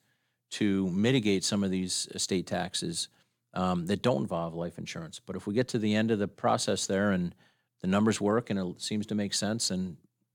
to mitigate some of these estate taxes um, that don't involve life insurance. But if we get to the end of the process there and the numbers work and it seems to make sense, and